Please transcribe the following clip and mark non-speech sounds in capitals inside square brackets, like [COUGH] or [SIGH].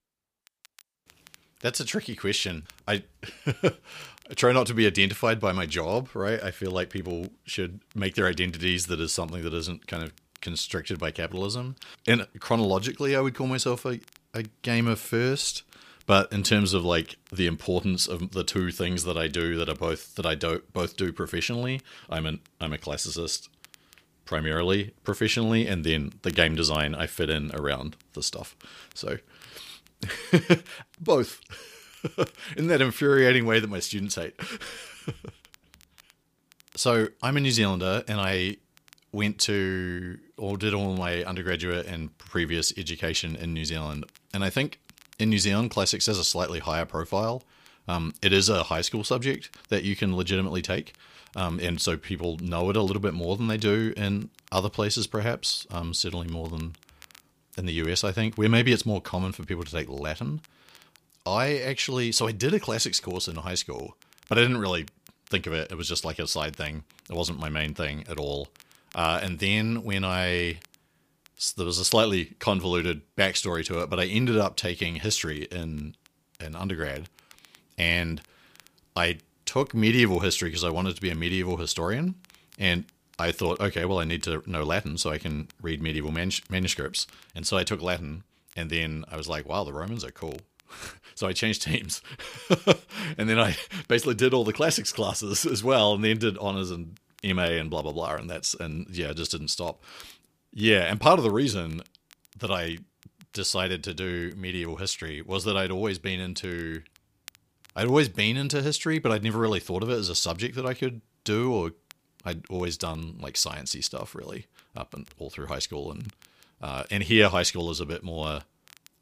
that's a tricky question i [LAUGHS] I try not to be identified by my job, right? I feel like people should make their identities that is something that isn't kind of constricted by capitalism. And chronologically, I would call myself a, a gamer first, but in terms of like the importance of the two things that I do that are both that I don't both do professionally, I'm an I'm a classicist primarily professionally, and then the game design I fit in around the stuff. So, [LAUGHS] both. [LAUGHS] in that infuriating way that my students hate. [LAUGHS] so, I'm a New Zealander and I went to or did all my undergraduate and previous education in New Zealand. And I think in New Zealand, classics has a slightly higher profile. Um, it is a high school subject that you can legitimately take. Um, and so, people know it a little bit more than they do in other places, perhaps, um, certainly more than in the US, I think, where maybe it's more common for people to take Latin. I actually so I did a classics course in high school, but I didn't really think of it. it was just like a side thing. It wasn't my main thing at all. Uh, and then when I so there was a slightly convoluted backstory to it, but I ended up taking history in an undergrad and I took medieval history because I wanted to be a medieval historian and I thought, okay well I need to know Latin so I can read medieval man- manuscripts and so I took Latin and then I was like, "Wow, the Romans are cool." So I changed teams. [LAUGHS] and then I basically did all the classics classes as well. And then did honors and MA and blah blah blah. And that's and yeah, just didn't stop. Yeah, and part of the reason that I decided to do medieval history was that I'd always been into I'd always been into history, but I'd never really thought of it as a subject that I could do or I'd always done like sciencey stuff really up and all through high school and uh and here high school is a bit more